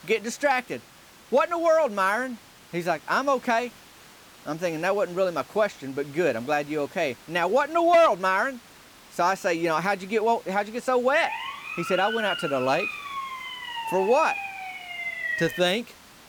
get distracted. What in the world, Myron? He's like, I'm okay. I'm thinking that wasn't really my question, but good. I'm glad you're okay. Now, what in the world, Myron? So I say, you know, how'd you get how'd you get so wet? He said, I went out to the lake for what? To think?